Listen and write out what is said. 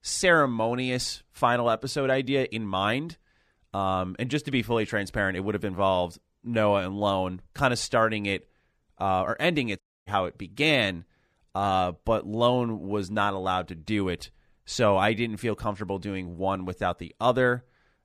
ceremonious final episode idea in mind. Um, and just to be fully transparent, it would have involved Noah and Lone kind of starting it uh, or ending it, how it began. Uh, but Lone was not allowed to do it, so I didn't feel comfortable doing one without the other.